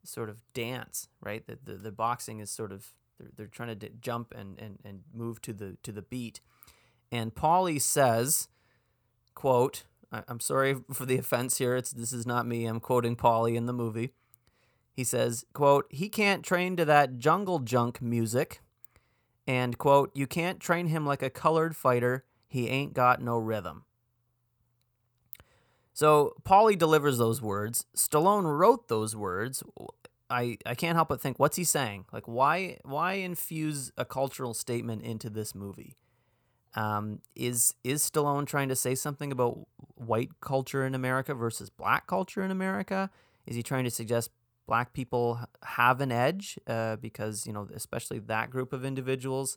sort of dance right the, the, the boxing is sort of they're, they're trying to d- jump and, and, and move to the to the beat and paulie says quote i'm sorry for the offense here it's this is not me i'm quoting paulie in the movie he says quote he can't train to that jungle junk music and quote you can't train him like a colored fighter he ain't got no rhythm so paulie delivers those words stallone wrote those words i, I can't help but think what's he saying like why why infuse a cultural statement into this movie um, is is stallone trying to say something about white culture in america versus black culture in america is he trying to suggest Black people have an edge uh, because, you know, especially that group of individuals,